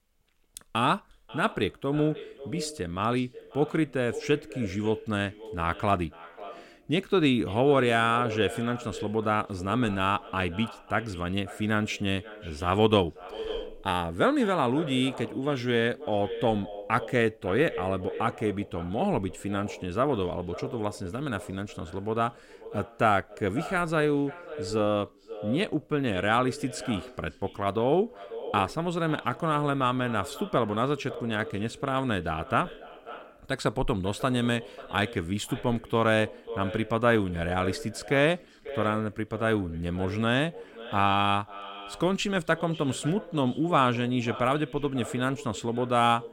a napriek tomu by ste mali pokryté všetky životné náklady. Niektorí hovoria, že finančná sloboda znamená aj byť tzv. finančne závodou. A veľmi veľa ľudí, keď uvažuje o tom, aké to je, alebo aké by to mohlo byť finančne závodou, alebo čo to vlastne znamená finančná sloboda, tak vychádzajú z neúplne realistických predpokladov a samozrejme, ako náhle máme na vstupe alebo na začiatku nejaké nesprávne dáta, tak sa potom dostaneme aj ke výstupom, ktoré nám pripadajú nerealistické, ktoré nám pripadajú nemožné a skončíme v takomto smutnom uvážení, že pravdepodobne finančná sloboda